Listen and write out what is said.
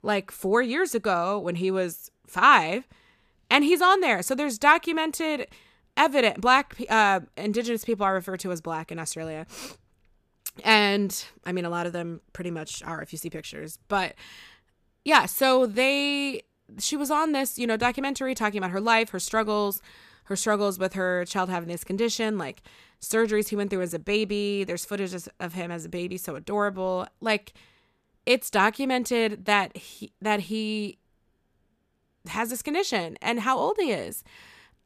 like 4 years ago when he was 5 and he's on there so there's documented evident black uh indigenous people are referred to as black in Australia and i mean a lot of them pretty much are if you see pictures but yeah so they she was on this you know documentary talking about her life her struggles her struggles with her child having this condition like surgeries he went through as a baby there's footage of him as a baby so adorable like it's documented that he that he has this condition and how old he is